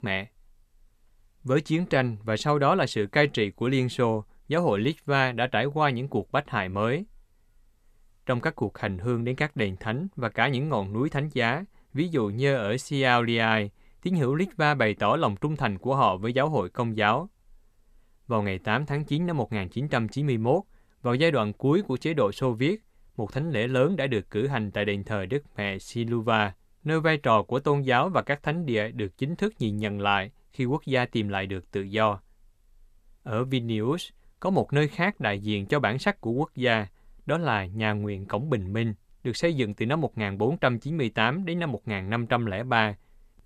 Mẹ. Với chiến tranh và sau đó là sự cai trị của Liên Xô, Giáo hội Litva đã trải qua những cuộc bách hại mới. Trong các cuộc hành hương đến các đền thánh và cả những ngọn núi thánh giá, ví dụ như ở Siauliai, tín hữu Litva bày tỏ lòng trung thành của họ với Giáo hội Công giáo. Vào ngày 8 tháng 9 năm 1991, vào giai đoạn cuối của chế độ Xô Viết, một thánh lễ lớn đã được cử hành tại đền thờ Đức Mẹ Siluva, nơi vai trò của tôn giáo và các thánh địa được chính thức nhìn nhận lại khi quốc gia tìm lại được tự do. Ở Vilnius, có một nơi khác đại diện cho bản sắc của quốc gia, đó là nhà nguyện Cổng Bình Minh, được xây dựng từ năm 1498 đến năm 1503,